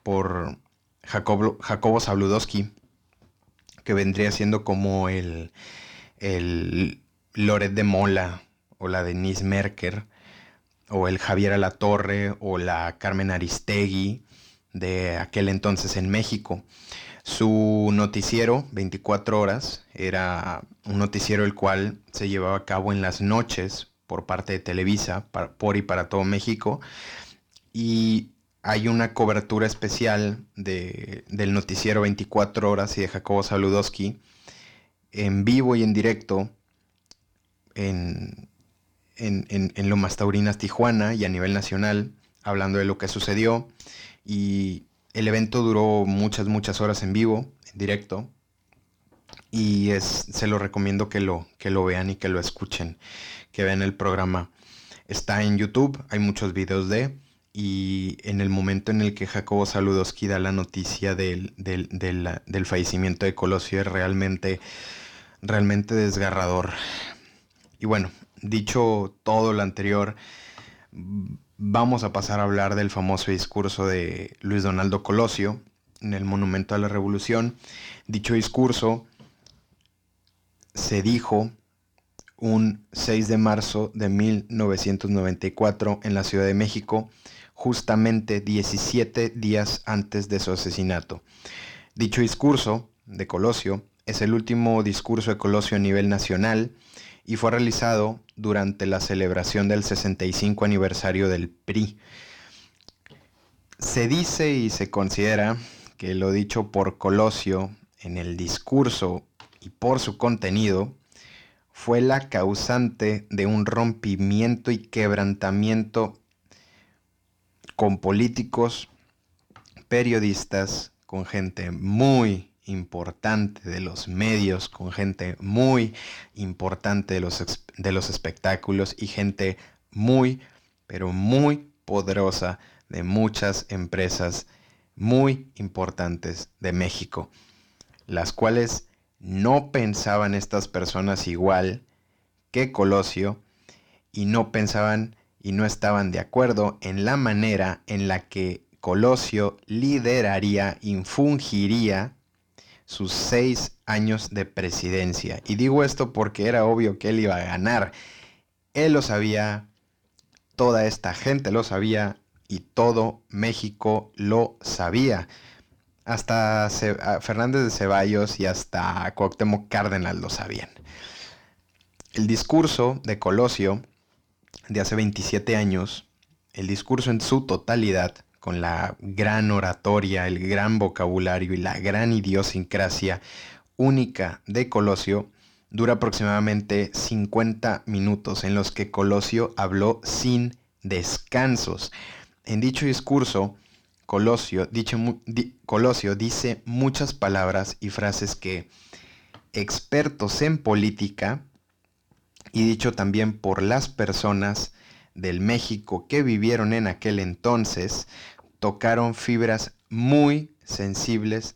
por Jacobo Zabludowski que vendría siendo como el, el Loret de Mola o la Denise Merker, o el Javier Alatorre o la Carmen Aristegui, de aquel entonces en México Su noticiero 24 horas Era un noticiero el cual Se llevaba a cabo en las noches Por parte de Televisa para, Por y para todo México Y hay una cobertura especial de, Del noticiero 24 horas Y de Jacobo Saludoski En vivo y en directo En En, en, en Lomas Taurinas, Tijuana Y a nivel nacional Hablando de lo que sucedió y el evento duró muchas, muchas horas en vivo, en directo. Y es, se lo recomiendo que lo, que lo vean y que lo escuchen. Que vean el programa. Está en YouTube, hay muchos videos de. Y en el momento en el que Jacobo Saludos da la noticia del, del, del, del fallecimiento de Colosio es realmente, realmente desgarrador. Y bueno, dicho todo lo anterior... Vamos a pasar a hablar del famoso discurso de Luis Donaldo Colosio en el Monumento a la Revolución. Dicho discurso se dijo un 6 de marzo de 1994 en la Ciudad de México, justamente 17 días antes de su asesinato. Dicho discurso de Colosio es el último discurso de Colosio a nivel nacional y fue realizado durante la celebración del 65 aniversario del PRI. Se dice y se considera que lo dicho por Colosio en el discurso y por su contenido fue la causante de un rompimiento y quebrantamiento con políticos, periodistas, con gente muy... Importante de los medios, con gente muy importante de los, de los espectáculos, y gente muy, pero muy poderosa de muchas empresas muy importantes de México, las cuales no pensaban estas personas igual que Colosio, y no pensaban y no estaban de acuerdo en la manera en la que Colosio lideraría, infungiría sus seis años de presidencia. Y digo esto porque era obvio que él iba a ganar. Él lo sabía, toda esta gente lo sabía, y todo México lo sabía. Hasta Fernández de Ceballos y hasta Cuauhtémoc Cárdenas lo sabían. El discurso de Colosio de hace 27 años, el discurso en su totalidad, con la gran oratoria, el gran vocabulario y la gran idiosincrasia única de Colosio, dura aproximadamente 50 minutos en los que Colosio habló sin descansos. En dicho discurso, Colosio, dicho, di, Colosio dice muchas palabras y frases que expertos en política y dicho también por las personas del México que vivieron en aquel entonces tocaron fibras muy sensibles